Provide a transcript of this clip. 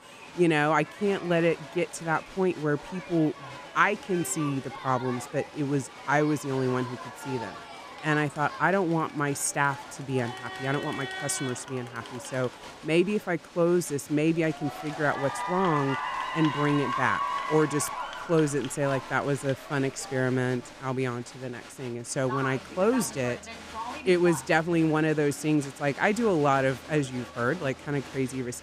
You know, I can't let it get to that point where people I can see the problems, but it was I was the only one who could see them. And I thought, "I don't want my staff to be unhappy. I don't want my customers to be unhappy." So, maybe if I close this, maybe I can figure out what's wrong and bring it back or just close it and say like that was a fun experiment I'll be on to the next thing and so when I closed it it was definitely one of those things it's like I do a lot of as you've heard like kind of crazy